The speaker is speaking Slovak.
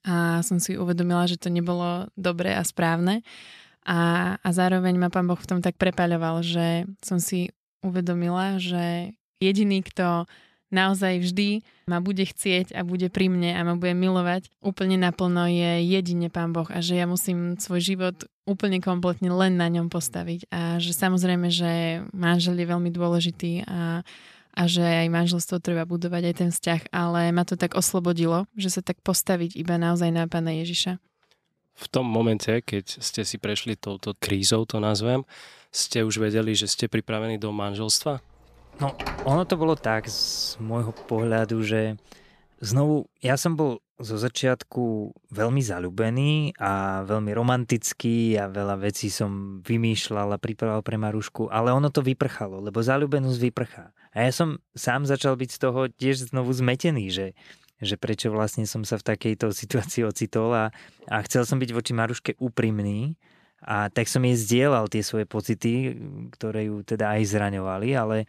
A som si uvedomila, že to nebolo dobré a správne. A, a zároveň ma pán Boh v tom tak prepaľoval, že som si uvedomila, že jediný, kto naozaj vždy ma bude chcieť a bude pri mne a ma bude milovať. Úplne naplno je jedine Pán Boh a že ja musím svoj život úplne kompletne len na ňom postaviť a že samozrejme, že manžel je veľmi dôležitý a, a že aj manželstvo treba budovať aj ten vzťah, ale ma to tak oslobodilo, že sa tak postaviť iba naozaj na Pána Ježiša. V tom momente, keď ste si prešli touto krízou, to nazvem, ste už vedeli, že ste pripravení do manželstva? No, ono to bolo tak z môjho pohľadu, že znovu ja som bol zo začiatku veľmi zalúbený a veľmi romantický a veľa vecí som vymýšľal a pripravil pre Marušku, ale ono to vyprchalo, lebo zalúbenosť vyprchá. A ja som sám začal byť z toho tiež znovu zmetený, že, že prečo vlastne som sa v takejto situácii ocitol a, a chcel som byť voči Maruške úprimný. A tak som jej zdieľal tie svoje pocity, ktoré ju teda aj zraňovali, ale